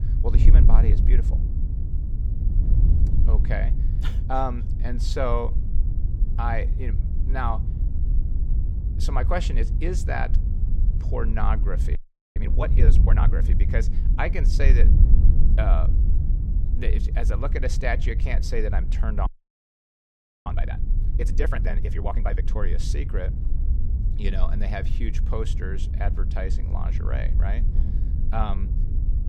well, the human body is beautiful. Okay, um, and so I, you know, now, so my question is, is that pornography? I mean, what is pornography? Because I can say that, uh, that if, as I look at a statue, I can't say that I'm turned on by that. It's different than if you're walking by Victoria's Secret, you know, and they have huge posters advertising lingerie, right? Mm-hmm. Um,